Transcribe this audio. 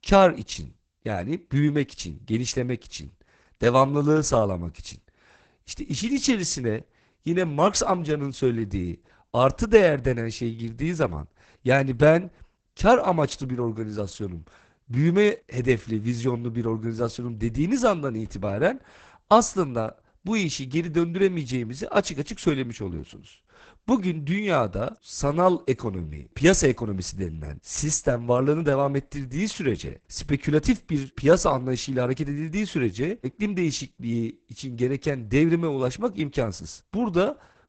Kar için. Yani büyümek için, genişlemek için, devamlılığı sağlamak için. İşte işin içerisine yine Marx amcanın söylediği artı değer denen şey girdiği zaman yani ben kar amaçlı bir organizasyonum büyüme hedefli vizyonlu bir organizasyonum dediğiniz andan itibaren aslında bu işi geri döndüremeyeceğimizi açık açık söylemiş oluyorsunuz. Bugün dünyada sanal ekonomi, piyasa ekonomisi denilen sistem varlığını devam ettirdiği sürece spekülatif bir piyasa anlayışıyla hareket edildiği sürece iklim değişikliği için gereken devrime ulaşmak imkansız. Burada